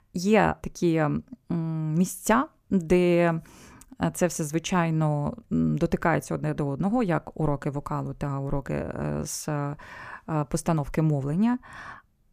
є такі місця, де це все звичайно дотикається одне до одного, як уроки вокалу та уроки з постановки мовлення.